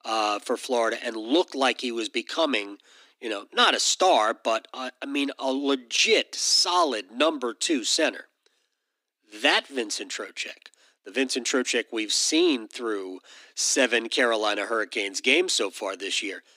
uh, for florida and looked like he was becoming, you know, not a star, but, uh, i mean, a legit, solid number two center. that vincent trochek. the vincent trochek we've seen through seven carolina hurricanes games so far this year.